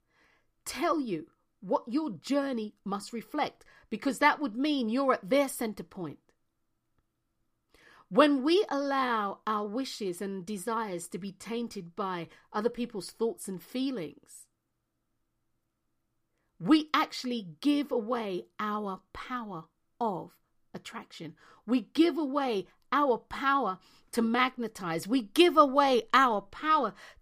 Tell you what your journey must reflect because that would mean you're at their center point. When we allow our wishes and desires to be tainted by other people's thoughts and feelings, we actually give away our power of attraction, we give away our power to magnetize, we give away our power